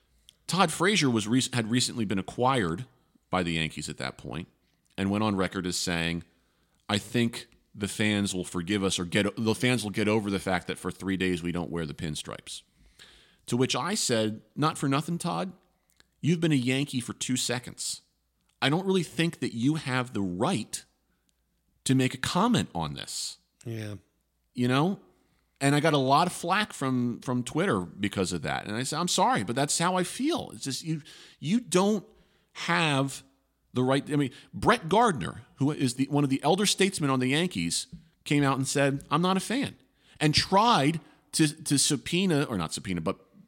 Todd Frazier was, had recently been acquired by the Yankees at that point and went on record as saying, "I think the fans will forgive us or get the fans will get over the fact that for 3 days we don't wear the pinstripes." To which I said, "Not for nothing, Todd. You've been a Yankee for 2 seconds. I don't really think that you have the right to make a comment on this." Yeah. You know? And I got a lot of flack from, from Twitter because of that. And I said, I'm sorry, but that's how I feel. It's just, you, you don't have the right. I mean, Brett Gardner, who is the, one of the elder statesmen on the Yankees, came out and said, I'm not a fan. And tried to, to subpoena, or not subpoena, but